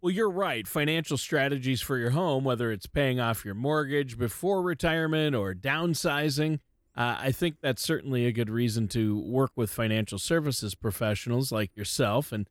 Well, you're right. Financial strategies for your home, whether it's paying off your mortgage before retirement or downsizing, uh, I think that's certainly a good reason to work with financial services professionals like yourself. And